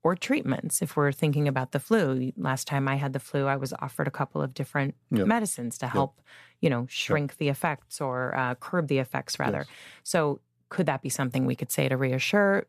or treatments if we're thinking about the flu last time I had the flu I was offered a couple of different yep. medicines to help yep. you know shrink yep. the effects or uh, curb the effects rather yes. so could that be something we could say to reassure